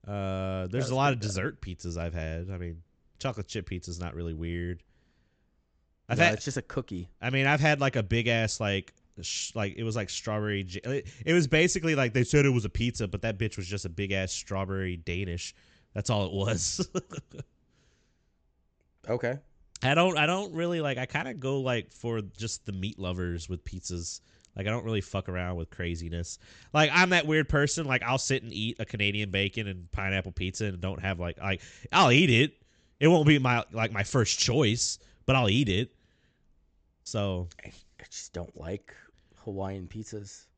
there's That's a lot of dessert that. pizzas I've had. I mean. Chocolate chip pizza is not really weird. I've no, had, it's just a cookie. I mean, I've had like a big ass like sh- like it was like strawberry. J- it was basically like they said it was a pizza, but that bitch was just a big ass strawberry Danish. That's all it was. OK, I don't I don't really like I kind of go like for just the meat lovers with pizzas. Like I don't really fuck around with craziness. Like I'm that weird person. Like I'll sit and eat a Canadian bacon and pineapple pizza and don't have like, like I'll eat it. It won't be my like my first choice, but I'll eat it. So I, I just don't like Hawaiian pizzas.